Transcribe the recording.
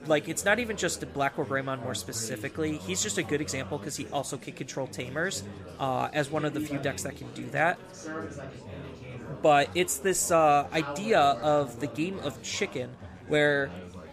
like it's not even just Black Or Graymon more specifically. He's just a good example because he also can control tamers uh, as one of the few decks that can do that. But it's this uh, idea of the game of chicken, where